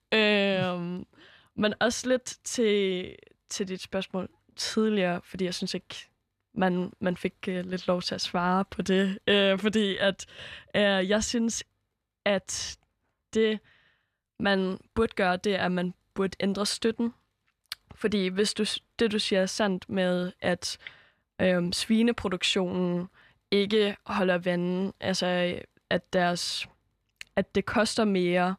Øhm, men også lidt til, til dit spørgsmål tidligere, fordi jeg synes ikke, man, man fik lidt lov til at svare på det, øh, fordi at øh, jeg synes, at det, man burde gøre, det er, at man burde ændre støtten. Fordi hvis du, det, du siger, er sandt med, at øhm, svineproduktionen ikke holder vandet, altså at, deres, at det koster mere,